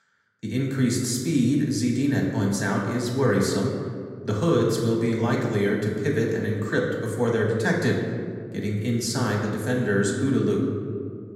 the increased speed zdnet points out is worrisome. The hoods will be likelier to pivot and encrypt before they're detected, getting inside the defender's OODA loop.